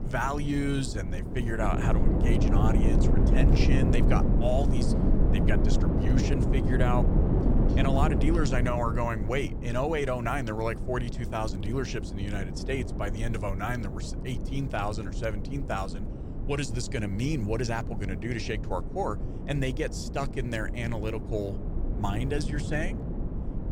values, and they figured out how to engage an audience, retention. They've got all these, they've got distribution figured out. And a lot of dealers I know are going, wait, in 08, 09, there were like 42,000 dealerships in the United States. By the end of 09, there were 18,000 or 17,000. What is this going to mean? What is Apple going to do to shake to our core? And they get stuck in their analytical mind, as you're saying.